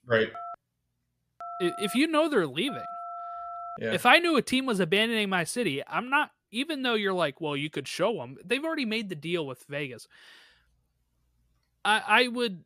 Right. If you know they're leaving, yeah. if I knew a team was abandoning my city, I'm not. Even though you're like, well, you could show them. They've already made the deal with Vegas. I I would